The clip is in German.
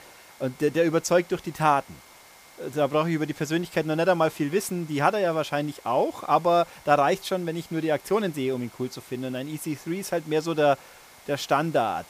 Und der, der überzeugt durch die Taten. Da brauche ich über die Persönlichkeit noch nicht einmal viel wissen. Die hat er ja wahrscheinlich auch. Aber da reicht es schon, wenn ich nur die Aktionen sehe, um ihn cool zu finden. Und ein EC3 ist halt mehr so der, der